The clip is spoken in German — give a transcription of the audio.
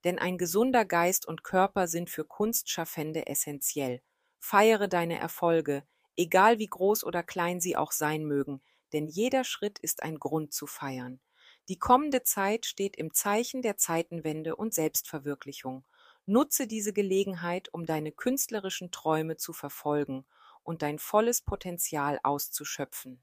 denn ein gesunder Geist und Körper sind für Kunstschaffende essentiell. Feiere deine Erfolge, egal wie groß oder klein sie auch sein mögen, denn jeder Schritt ist ein Grund zu feiern. Die kommende Zeit steht im Zeichen der Zeitenwende und Selbstverwirklichung. Nutze diese Gelegenheit, um deine künstlerischen Träume zu verfolgen, und dein volles Potenzial auszuschöpfen.